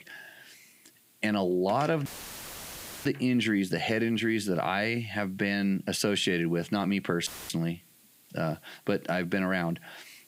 And a lot of the injuries, the head injuries that I have been associated with, not me personally, uh, but I've been around,